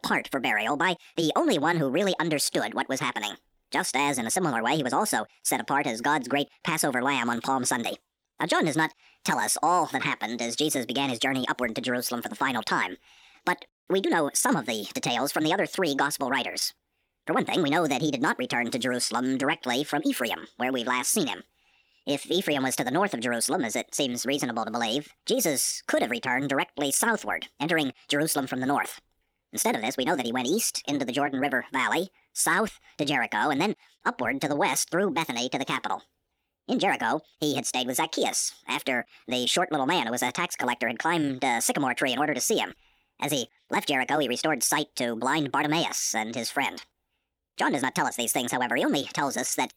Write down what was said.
for burial by the only one who really understood what was happening. Just as, in a similar way, he was also set apart as God's great Passover lamb on Palm Sunday. Now, John does not tell us all that happened as Jesus began his journey upward to Jerusalem for the final time, but we do know some of the details from the other three Gospel writers. For one thing, we know that he did not return to Jerusalem directly from Ephraim, where we've last seen him. If Ephraim was to the north of Jerusalem, as it seems reasonable to believe, Jesus could have returned directly southward, entering Jerusalem from the north. Instead of this, we know that he went east into the Jordan River valley, south to Jericho, and then upward to the west through Bethany to the capital. In Jericho he had stayed with Zacchaeus, after the short little man who was a tax collector had climbed a sycamore tree in order to see him. As he left Jericho he restored sight to blind Bartimaeus and his friend. John does not tell us these things, however. He only tells us that